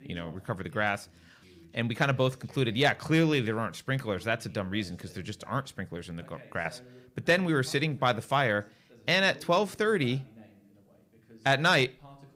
you know, recover the grass. And we kind of both concluded, yeah, clearly there aren't sprinklers. That's a dumb reason, because there just aren't sprinklers in the grass. But then we were sitting by the fire, and at 1230 at night,